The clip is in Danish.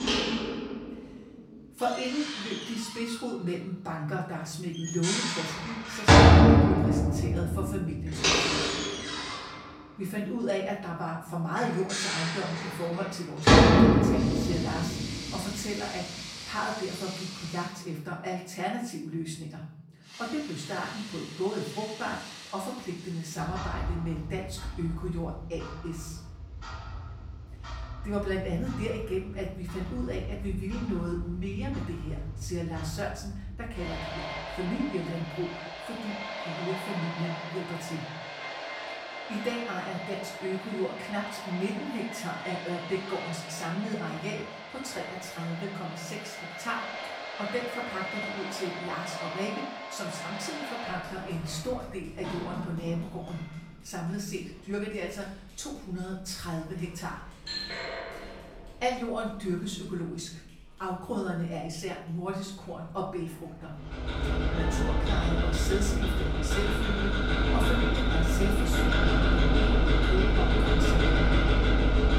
For inden løb de spidsrud mellem banker, der smækkede lånekassen i, så snart de blev præsenteret for familiens budget. Vi fandt ud af, at der var for meget jord til ejendommen i forhold til vores egen kapital, siger Lars, og fortæller, at parret derfor gik på jagt efter alternative løsninger og det blev starten på et både frugtbart og forpligtende samarbejde med Dansk Økojord AS. Det var blandt andet derigennem, at vi fandt ud af, at vi ville noget mere med det her, siger Lars Sørensen, der kalder det et familielandbrug, fordi hele familien hjælper til. I dag ejer dansk økojord knapt 19 hektar af Ørbækgårdens samlede areal på 33,6 hektar. Og den forpagter de ud til Lars og Rikke, som samtidig forpagter en stor del af jorden på nabogården. Samlet set dyrker de altså 230 hektar. Al jorden dyrkes økologisk. Afgrøderne er især nordisk korn og bælfrugter. Naturpleje og sædskifte er en selvfølge, og familien er selvforsynende med mel, kød og grøntsager.